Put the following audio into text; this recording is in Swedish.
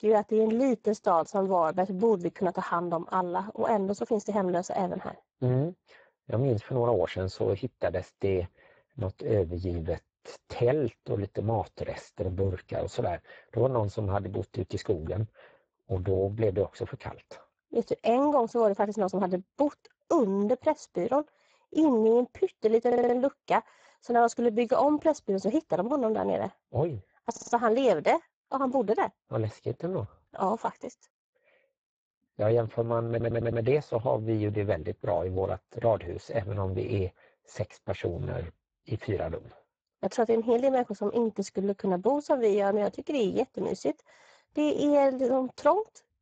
ju att i en liten stad som Varberg så borde vi kunna ta hand om alla och ändå så finns det hemlösa även här. Mm. Jag minns för några år sedan så hittades det något övergivet tält och lite matrester och burkar och sådär. Då var det någon som hade bott ute i skogen och då blev det också för kallt. Vet du, En gång så var det faktiskt någon som hade bott under Pressbyrån Inne i en pytteliten lucka, så när de skulle bygga om pressbyrån så hittade de honom där nere. Oj! Alltså han levde och han bodde där. Var läskigt ändå. Ja, faktiskt. Ja, jämför man med det så har vi ju det väldigt bra i vårt radhus, även om vi är sex personer i fyra rum. Jag tror att det är en hel del människor som inte skulle kunna bo som vi gör, men jag tycker det är jättemysigt. Det är liksom trångt,